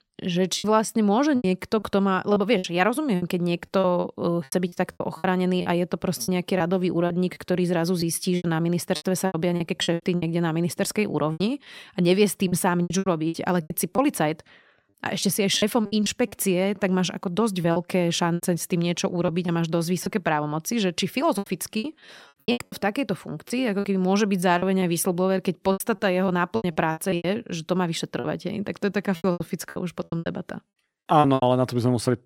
že či vlastne môže niekto, kto má... Lebo vieš, ja rozumiem, keď niekto chce byť takto ochránený a je to proste nejaký radový úradník, ktorý zrazu zistí, že na ministerstve sa robia nejaké kšefty niekde na ministerskej úrovni a nevie s tým sám nič urobiť, ale keď si policajt, a ešte si aj šéfom inšpekcie, tak máš ako dosť veľké šance s tým niečo urobiť a máš dosť vysoké právomoci, že či filozoficky niekto v takejto funkcii, ako keby môže byť zároveň aj vyslobover, keď podstata jeho náplne práce je, že to má vyšetrovať. Je. Tak to je taká filozofická už potom debata. Áno, ale na to by sme museli